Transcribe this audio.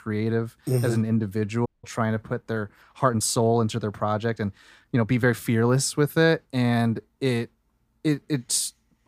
mm-hmm. as an individual trying to put their heart and soul into their project and, you know, be very fearless with it. And it, it it's